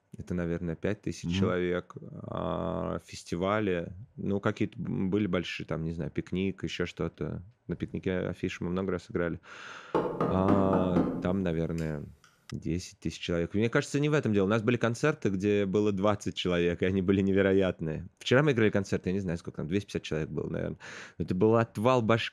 это, наверное, 5 тысяч mm-hmm. человек, а, фестивали, ну, какие-то были большие, там, не знаю, пикник, еще что-то. На пикнике афиши мы много раз играли. А, там, наверное... 10 тысяч человек. Мне кажется, не в этом дело. У нас были концерты, где было 20 человек, и они были невероятные. Вчера мы играли концерт, я не знаю, сколько там, 250 человек было, наверное. Это был отвал